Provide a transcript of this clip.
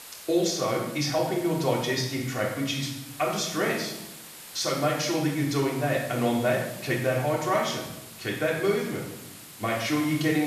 also is helping your digestive tract which is under stress so make sure that you're doing that and on that keep that hydration keep that movement make sure you're